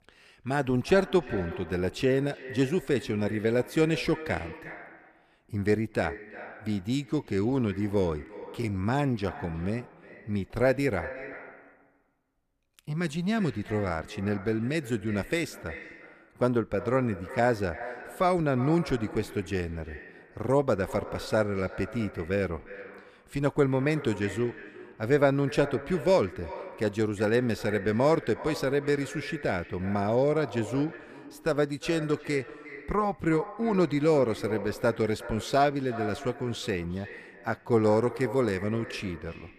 Ma ad un certo punto della cena Gesù fece una rivelazione scioccante. In verità, vi dico che uno di voi che mangia con me, mi tradirà. Immaginiamo di trovarci nel bel mezzo di una festa, quando il padrone di casa fa un annuncio di questo genere. Roba da far passare l'appetito, vero? Fino a quel momento Gesù aveva annunciato più volte che a Gerusalemme sarebbe morto e poi sarebbe risuscitato, ma ora Gesù stava dicendo che proprio uno di loro sarebbe stato responsabile della sua consegna a coloro che volevano ucciderlo.